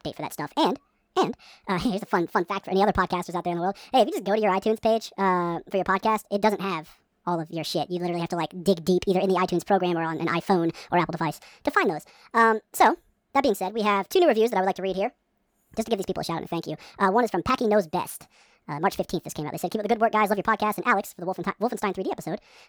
for that stuff and and uh here's a fun fun fact for any other podcasters out there in the world hey if you just go to your iTunes page uh for your podcast it doesn't have all of your shit you literally have to like dig deep either in the iTunes program or on an iPhone or Apple device to find those um so that being said we have two new reviews that I would like to read here just to give these people a shout out and a thank you. Uh, one is from Packy Knows Best, uh, March fifteenth. This came out. They said, "Keep up the good work, guys. Love your podcast." And Alex for the Wolfennti- Wolfenstein three D episode,